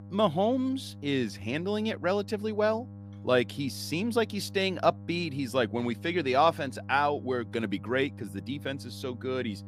Mahomes is handling it relatively well. Like he seems like he's staying upbeat. He's like, when we figure the offense out, we're going to be great because the defense is so good. He's,